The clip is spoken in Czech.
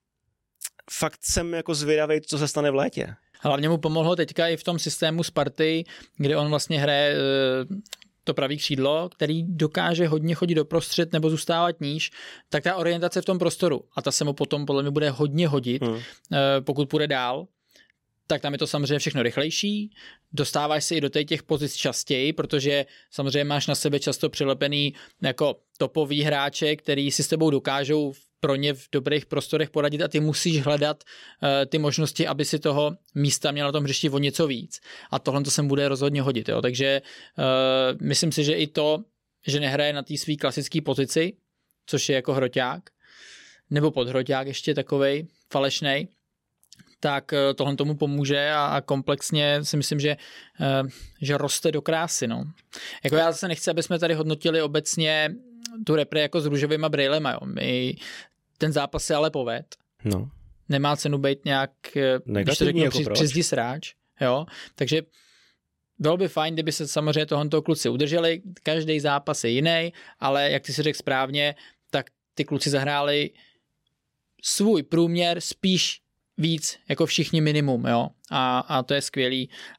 fakt jsem jako zvědavý, co se stane v létě. Hlavně mu pomohlo teďka i v tom systému Sparty, kde on vlastně hraje. Uh, to pravý křídlo, který dokáže hodně chodit do prostřed nebo zůstávat níž. Tak ta orientace v tom prostoru a ta se mu potom podle mě bude hodně hodit, mm. pokud půjde dál, tak tam je to samozřejmě všechno rychlejší. Dostáváš se i do těch pozic častěji, protože samozřejmě máš na sebe často přilepený jako topový hráče, který si s tebou dokážou pro ně v dobrých prostorech poradit a ty musíš hledat uh, ty možnosti, aby si toho místa měla na tom hřišti o něco víc. A tohle to se bude rozhodně hodit. Jo. Takže uh, myslím si, že i to, že nehraje na té své klasické pozici, což je jako hroťák, nebo podhroťák ještě takovej falešný, tak uh, tohle tomu pomůže a, a komplexně si myslím, že, uh, že roste do krásy. No. Jako já se nechci, aby jsme tady hodnotili obecně tu repre jako s růžovými brýlema. Jo. My ten zápas se ale povedl. No. Nemá cenu být nějak když to řeknu, jako při, při sráč, jo, Takže bylo by fajn, kdyby se samozřejmě tohoto kluci udrželi. Každý zápas je jiný, ale jak ty si řekl správně, tak ty kluci zahráli svůj průměr spíš víc jako všichni minimum. Jo? A, a to je skvělý.